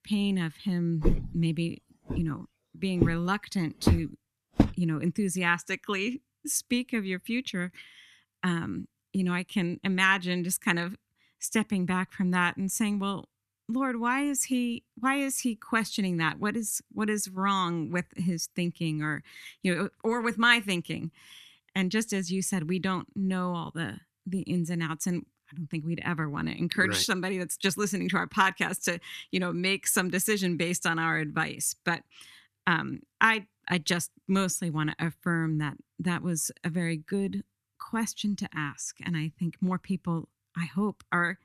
pain of him maybe you know being reluctant to you know enthusiastically speak of your future um you know i can imagine just kind of stepping back from that and saying well lord why is he why is he questioning that what is what is wrong with his thinking or you know or with my thinking and just as you said, we don't know all the, the ins and outs, and I don't think we'd ever want to encourage right. somebody that's just listening to our podcast to, you know, make some decision based on our advice. But um, I I just mostly want to affirm that that was a very good question to ask, and I think more people, I hope, are